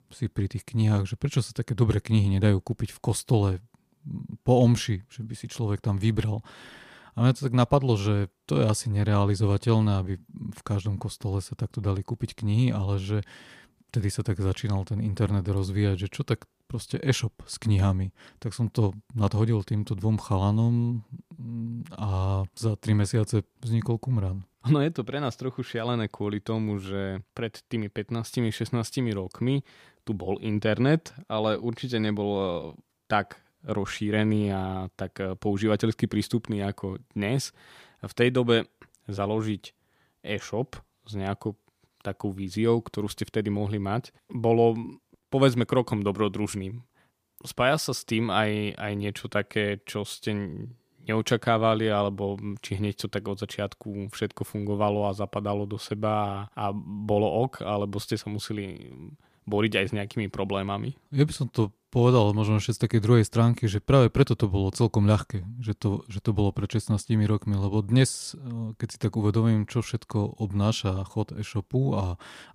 si pri tých knihách, že prečo sa také dobré knihy nedajú kúpiť v kostole po omši, že by si človek tam vybral. A mňa to tak napadlo, že to je asi nerealizovateľné, aby v každom kostole sa takto dali kúpiť knihy, ale že vtedy sa tak začínal ten internet rozvíjať, že čo tak proste e-shop s knihami. Tak som to nadhodil týmto dvom chalanom a za tri mesiace vznikol kumran. No je to pre nás trochu šialené kvôli tomu, že pred tými 15-16 rokmi tu bol internet, ale určite nebol tak rozšírený a tak používateľsky prístupný ako dnes. V tej dobe založiť e-shop s nejakou takou víziou, ktorú ste vtedy mohli mať, bolo, povedzme, krokom dobrodružným. Spája sa s tým aj, aj niečo také, čo ste neočakávali, alebo či hneď to tak od začiatku všetko fungovalo a zapadalo do seba a, a bolo ok, alebo ste sa museli boriť aj s nejakými problémami? Ja by som to povedal možno ešte z takej druhej stránky, že práve preto to bolo celkom ľahké, že to, že to, bolo pred 16 rokmi, lebo dnes, keď si tak uvedomím, čo všetko obnáša chod e-shopu a,